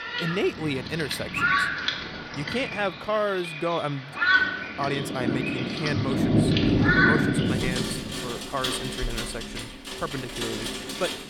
innately, in intersections. You can't have cars go I'm audience I'm making hand motions uh, or motions with my hands for cars entering an intersection perpendicularly, but